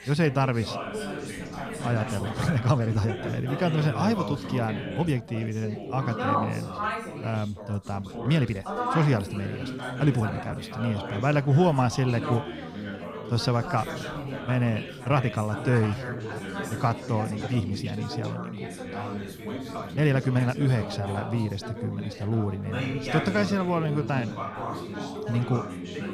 jos ei tarvitsisi ajatella, mitä kaverit ajattelee. Eli mikä on tämmöisen aivotutkijan objektiivinen akateeminen äm, tota, mielipide sosiaalisesta mediasta, älypuhelimen käytöstä ja niin edespäin. Välillä kun huomaa sille, kun tuossa vaikka menee ratikalla töihin ja katsoo niin ihmisiä, niin siellä on niin 49, 50 luuri. niin edes. Totta kai siellä voi olla niin